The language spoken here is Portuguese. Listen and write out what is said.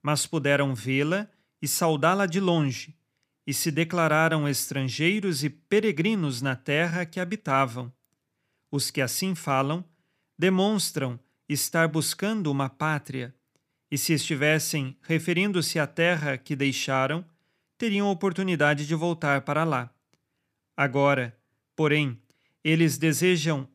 mas puderam vê-la e saudá-la de longe, e se declararam estrangeiros e peregrinos na terra que habitavam. Os que assim falam demonstram estar buscando uma pátria, e se estivessem referindo-se à terra que deixaram, teriam a oportunidade de voltar para lá. Agora, porém, eles desejam